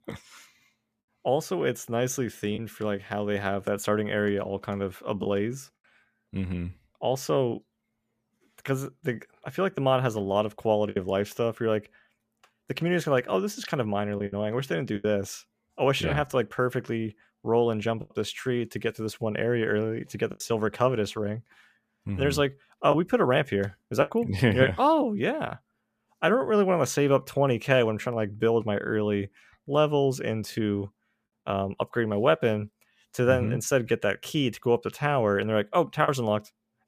also, it's nicely themed for like how they have that starting area all kind of ablaze. Mm-hmm. Also. Because I feel like the mod has a lot of quality of life stuff. You're like, the community is kind of like, oh, this is kind of minorly annoying. I wish they didn't do this. Oh, I shouldn't yeah. have to like perfectly roll and jump up this tree to get to this one area early to get the silver covetous ring. Mm-hmm. And there's like, oh, we put a ramp here. Is that cool? Yeah, you're yeah. Like, oh yeah. I don't really want to save up 20k when I'm trying to like build my early levels into um, upgrading my weapon to then mm-hmm. instead get that key to go up the tower. And they're like, oh, towers unlocked.